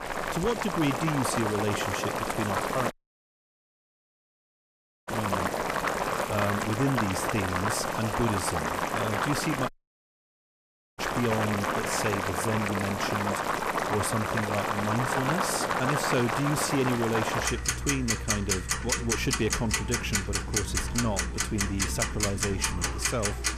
to what degree do you see a relationship between our current moment? Um, within these themes and Buddhism? Uh, do you see much beyond, let's say, the Zen you mentioned or something like mindfulness? And if so, do you see any relationship between the kind of what what should be a contradiction, but of course it's not, between the sacralization of the self